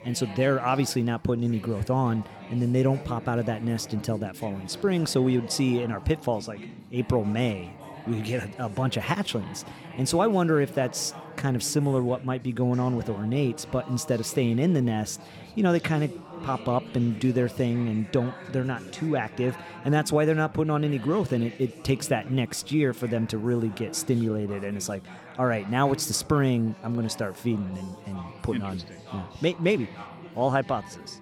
and so they're obviously not putting any growth on and then they don't pop out of that nest until that following spring so we would see in our pitfalls like April may we get a, a bunch of hatchlings and so i wonder if that's kind of similar what might be going on with ornates but instead of staying in the nest you know they kind of pop up and do their thing and don't they're not too active and that's why they're not putting on any growth and it, it takes that next year for them to really get stimulated and it's like all right now it's the spring I'm going to start feeding and, and putting Interesting. on yeah may, maybe all hypothesis